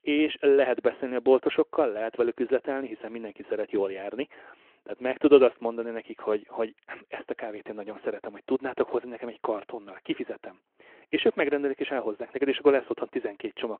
és lehet beszélni a boltosokkal, lehet velük üzletelni, hiszen mindenki szeret jól járni. Tehát meg tudod azt mondani nekik, hogy, hogy ezt a kávét én nagyon szeretem, hogy tudnátok hozni nekem egy kartonnal, kifizetem. És ők megrendelik és elhozzák neked, és akkor lesz otthon 12